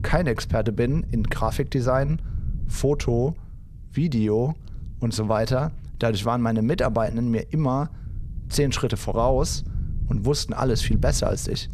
kein Experte bin in Grafikdesign, Foto, Video und so weiter. Dadurch waren meine Mitarbeitenden mir immer zehn Schritte voraus und wussten alles viel besser als ich.